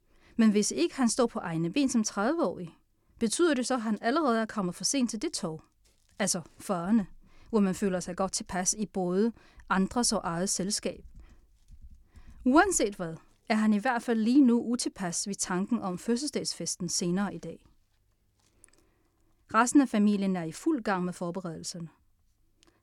Men hvis ikke han står på egne ben som 30-årig, betyder det så, at han allerede er kommet for sent til det tog, altså 40'erne, hvor man føler sig godt tilpas i både andres og eget selskab. Uanset hvad, er han i hvert fald lige nu utilpas ved tanken om fødselsdagsfesten senere i dag. Resten af familien er i fuld gang med forberedelserne.